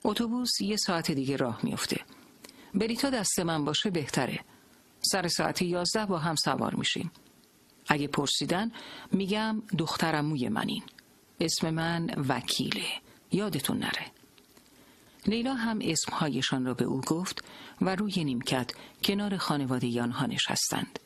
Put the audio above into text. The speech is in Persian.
اتوبوس یه ساعت دیگه راه میفته بری تا دست من باشه بهتره سر ساعت یازده با هم سوار میشیم. اگه پرسیدن میگم دخترم موی من این اسم من وکیله یادتون نره لیلا هم اسمهایشان را به او گفت و روی نیمکت کنار خانواده آنها نشستند.